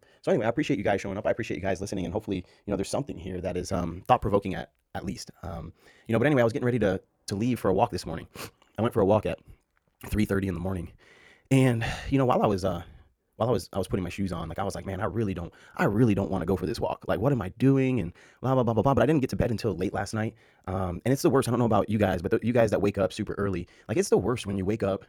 So anyway, I appreciate you guys showing up. I appreciate you guys listening, and hopefully, you know, there's something here that is um thought provoking at at least. Um, you know. But anyway, I was getting ready to to leave for a walk this morning. I went for a walk at. 3.30 in the morning and you know while i was uh while i was i was putting my shoes on like i was like man i really don't i really don't want to go for this walk like what am i doing and blah blah blah blah blah but i didn't get to bed until late last night um and it's the worst i don't know about you guys but the you guys that wake up super early like it's the worst when you wake up